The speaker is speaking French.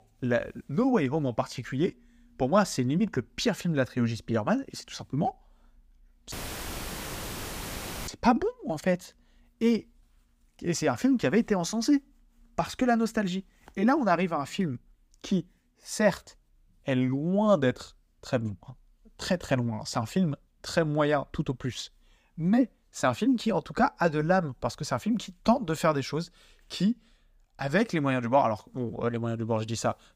la, No Way Home en particulier. Pour moi, c'est limite le pire film de la trilogie Spider-Man et c'est tout simplement, c'est pas bon en fait. Et, et c'est un film qui avait été encensé parce que la nostalgie. Et là, on arrive à un film qui, certes, est loin d'être très bon. Hein. Très, très loin. Hein. C'est un film très moyen, tout au plus. Mais c'est un film qui, en tout cas, a de l'âme parce que c'est un film qui tente de faire des choses qui, avec les moyens du bord, alors oh, les moyens du bord, je dis ça.